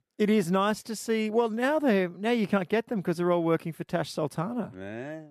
It is nice to see. Well, now they now you can't get them because they're all working for Tash Sultana. Nah.